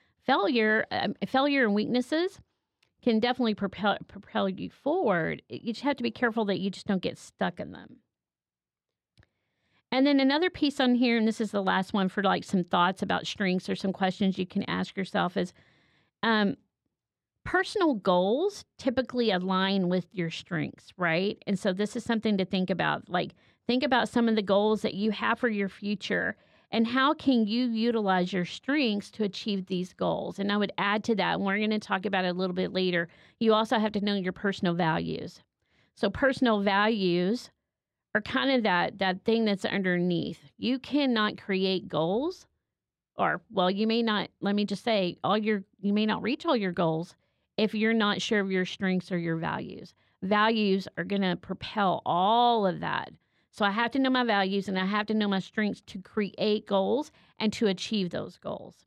failure, um, failure and weaknesses can definitely propel propel you forward. You just have to be careful that you just don't get stuck in them. And then another piece on here, and this is the last one for like some thoughts about strengths or some questions you can ask yourself is, um, personal goals typically align with your strengths, right? And so this is something to think about. Like think about some of the goals that you have for your future. And how can you utilize your strengths to achieve these goals? And I would add to that, and we're gonna talk about it a little bit later. You also have to know your personal values. So personal values are kind of that that thing that's underneath. You cannot create goals or well, you may not, let me just say all your you may not reach all your goals if you're not sure of your strengths or your values. Values are gonna propel all of that. So, I have to know my values and I have to know my strengths to create goals and to achieve those goals.